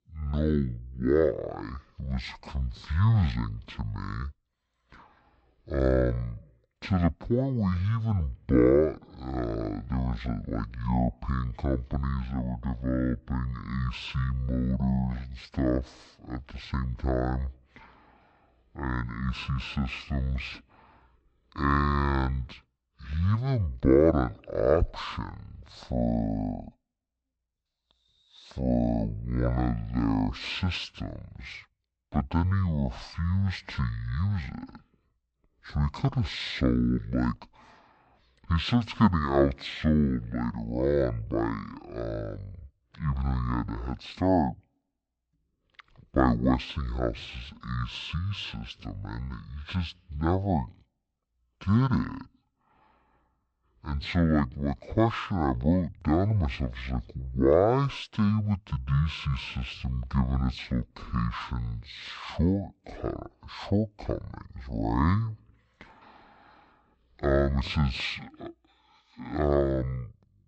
know why it was confusing to me um, to the point where he even bought uh, there was uh, like european companies that were developing ac motors and stuff at the same time and ac systems and he even bought an option for for one of their systems but then he refused to use it so he could have sold like he starts getting outsold later on by um, even though he had a head start by Westinghouse's AC system, and he just never did it. And so, like, my question I wrote down to myself is, like, why stay with the DC system given its location's shortcomings, right? Um, it says,